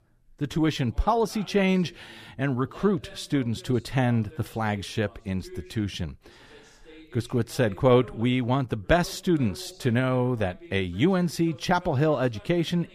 the tuition policy change and recruit students to attend the flagship institution. Guskiewicz said, quote, We want the best students to know that a UNC Chapel Hill education